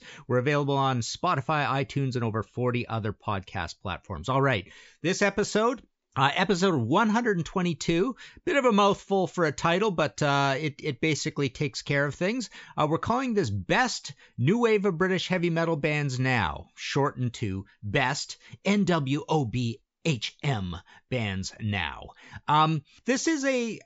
We're available on Spotify, iTunes, and over 40 other podcast platforms. All right, this episode. Uh, episode 122, bit of a mouthful for a title, but uh, it it basically takes care of things. Uh, we're calling this best new wave of British heavy metal bands now, shortened to best NWOB hm bands now um, this is a,